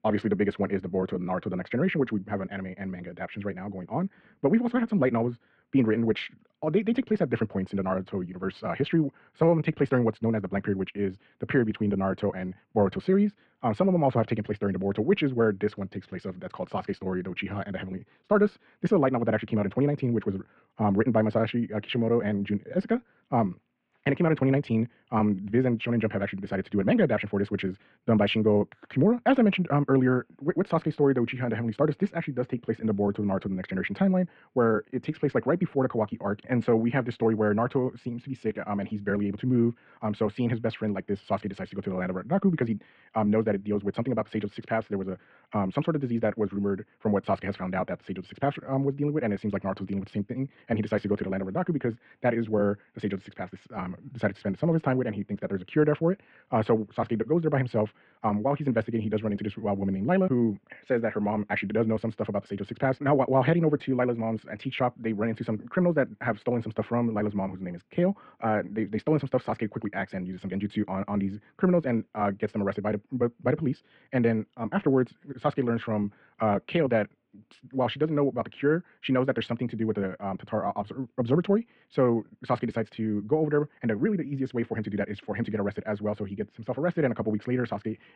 obviously the biggest one is the boruto and naruto the next generation which we have an anime and manga adaptations right now going on but we've also had some light novels being written which they, they take place at different points in the naruto universe uh, history some of them take place during what's known as the blank period which is the period between the naruto and boruto series um, some of them also have taken place during the Boruto, which is where this one takes place. Of that's called Sasuke's Story, the Uchiha, and the Heavenly Stardust. This is a light novel that actually came out in 2019, which was um, written by Masashi uh, Kishimoto and Jun Esuka. Um, and it came out in 2019. Um, Viz and Shonen Jump have actually decided to do a manga adaption for this, which is done by Shingo Kimura. As I mentioned um, earlier with Sasuke's story the Uchiha and the Heavenly Stardust this actually does take place in the Boruto Naruto, Naruto the Next Generation timeline where it takes place like right before the Kawaki arc and so we have this story where Naruto seems to be sick um and he's barely able to move um so seeing his best friend like this Sasuke decides to go to the land of Radaku because he um knows that it deals with something about the Sage of the Six Paths there was a um, some sort of disease that was rumored from what Sasuke has found out that the Sage of the Six Paths um, was dealing with, and it seems like Naruto Naruto's dealing with the same thing, and he decides to go to the land of Radaku because that is where the Sage of the Six Paths um, decided to spend some of his time with, and he thinks that there's a cure there for it. Uh, so Sasuke goes there by himself, um, while he's investigating, he does run into this wild woman named Lila, who says that her mom actually d- does know some stuff about the Sage of Six Paths. Now, wh- while heading over to Lila's mom's antique shop, they run into some criminals that have stolen some stuff from Lila's mom, whose name is Kale. Uh, they they stolen some stuff. Sasuke quickly acts and uses some genjutsu on, on these criminals and uh, gets them arrested by the by the police. And then um, afterwards, Sasuke learns from. Uh, Kale, that while she doesn't know about the cure, she knows that there's something to do with the um, Tatar Observatory. So Sasuke decides to go over there. And the, really, the easiest way for him to do that is for him to get arrested as well. So he gets himself arrested. And a couple weeks later, Sasuke